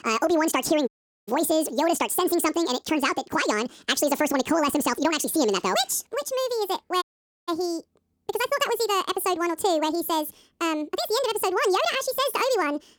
Uh, Obi-Wan starts hearing voices, Yoda starts sensing something, and it turns out that Qui-Gon actually is the first one to coalesce himself. You don't actually see him in that, though. Which which movie is it where he Because I thought that was either episode one or two, where he says, um, I think it's the end of episode one. Yoda actually says to Obi-Wan